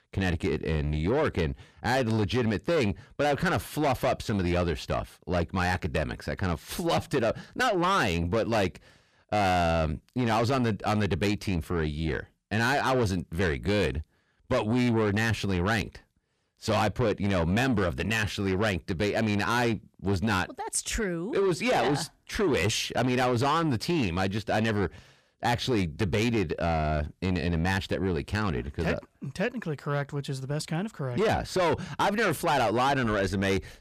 connecticut and new york and i had a legitimate thing but i would kind of fluff up some of the other stuff like my academics i kind of fluffed it up not lying but like uh, you know i was on the on the debate team for a year and I, I wasn't very good, but we were nationally ranked. so i put, you know, member of the nationally ranked debate. i mean, i was not. Well, that's true. it was, yeah, yeah, it was true-ish. i mean, i was on the team. i just, i never actually debated uh, in in a match that really counted. Te- I, technically correct, which is the best kind of correct. yeah, so i've never flat-out lied on a resume.